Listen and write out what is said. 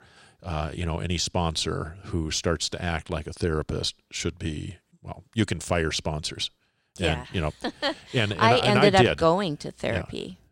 uh, you know, any sponsor who starts to act like a therapist should be, well, you can fire sponsors and i ended up going to therapy